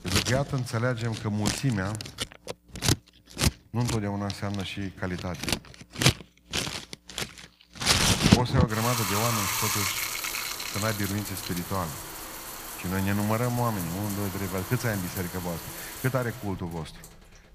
Pentru că, iată, înțelegem că mulțimea nu întotdeauna înseamnă și calitate. Poți să ai o grămadă de oameni și totuși să n-ai biruințe spirituale. Și noi ne numărăm oamenii, un, doi, trei, patru, câți ai în biserică voastră, cât are cultul vostru,